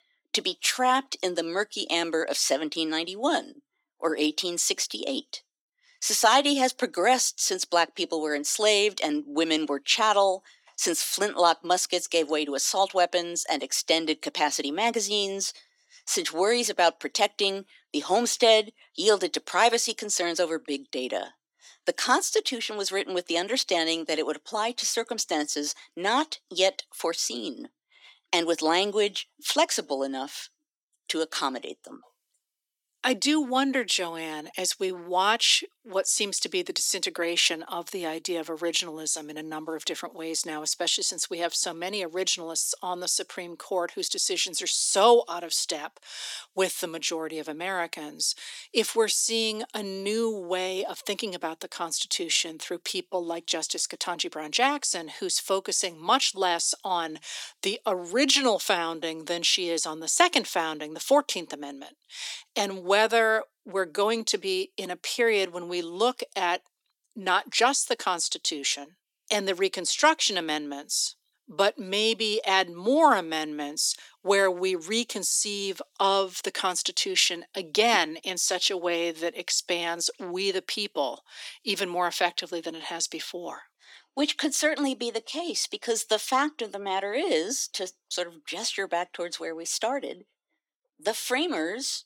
to be trapped in the murky amber of 1791 or 1868? Society has progressed since Black people were enslaved and women were chattel, since flintlock muskets gave way to assault weapons and extended capacity magazines, since worries about protecting the homestead yielded to privacy concerns over big data. The Constitution was written with the understanding that it would apply to circumstances not yet foreseen and with language flexible enough to accommodate them. I do wonder, Joanne, as we watch what seems to be the disintegration of the idea of originalism in a number of different ways now, especially since we have so many originalists on the Supreme Court whose decisions are so out of step with the majority of Americans. If we're seeing a new way of thinking about the Constitution through people like Justice Katanji Brown Jackson, who's focusing much less on the original founding than she is on the second founding, the 14th Amendment, and whether We're going to be in a period when we look at not just the Constitution and the Reconstruction amendments, but maybe add more amendments where we reconceive of the Constitution again in such a way that expands we the people even more effectively than it has before. Which could certainly be the case, because the fact of the matter is to sort of gesture back towards where we started, the framers.